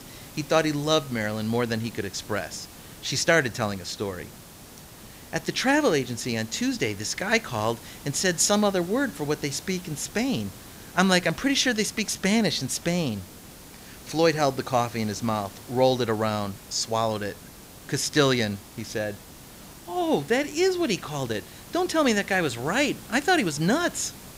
he thought he loved Marilyn more than he could express. She started telling a story. At the travel agency on Tuesday, this guy called and said some other word for what they speak in Spain. I'm like, I'm pretty sure they speak Spanish in Spain. Floyd held the coffee in his mouth, rolled it around, swallowed it. Castilian, he said. Oh, that is what he called it. Don't tell me that guy was right. I thought he was nuts.